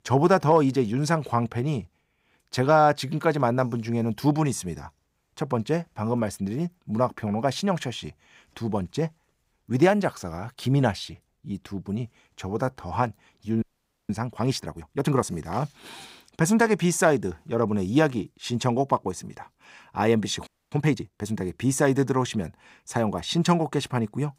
저보다 더 이제 윤상광 팬이 제가 지금까지 만난 분 중에는 두분 있습니다. 첫 번째, 방금 말씀드린 문학평론가 신영철 씨. 두 번째, 위대한 작사가 김인하 씨. 이두 분이 저보다 더한 윤상광이시더라고요. 여튼 그렇습니다. 배순탁의 B사이드, 여러분의 이야기 신청곡 받고 있습니다. IMBC 홈페이지 배순탁의 B사이드 들어오시면 사용과 신청곡 게시판이 있고요.